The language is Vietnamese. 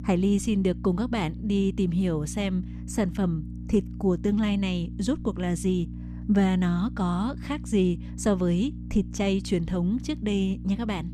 Hải Ly xin được cùng các bạn đi tìm hiểu xem sản phẩm thịt của tương lai này rốt cuộc là gì và nó có khác gì so với thịt chay truyền thống trước đây nha các bạn.